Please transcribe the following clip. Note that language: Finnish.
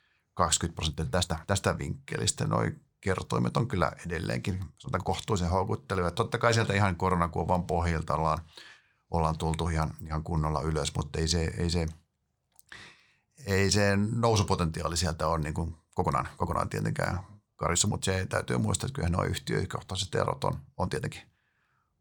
20 prosenttia tästä, tästä vinkkelistä. Noi kertoimet on kyllä edelleenkin, sanotaanko, kohtuullisen houkuttelevia. Totta kai sieltä ihan koronakuovan pohjalta ollaan, ollaan tultu ihan, ihan, kunnolla ylös, mutta ei se, ei se, ei se nousupotentiaali sieltä ole niin kuin kokonaan, kokonaan, tietenkään karissa, mutta se täytyy muistaa, että kyllä nuo yhtiökohtaiset erot on, on, tietenkin